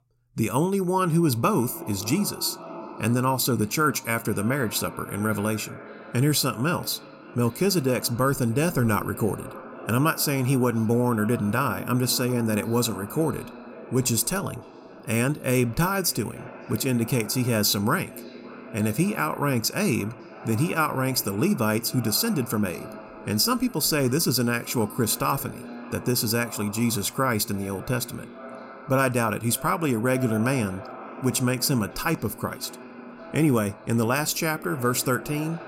The only one who is both is Jesus. And then also the church after the marriage supper in Revelation. And here's something else Melchizedek's birth and death are not recorded. And I'm not saying he wasn't born or didn't die. I'm just saying that it wasn't recorded, which is telling. And Abe tithes to him, which indicates he has some rank. And if he outranks Abe, then he outranks the Levites who descended from Abe. And some people say this is an actual Christophany, that this is actually Jesus Christ in the Old Testament. But I doubt it. He's probably a regular man, which makes him a type of Christ. Anyway, in the last chapter, verse 13,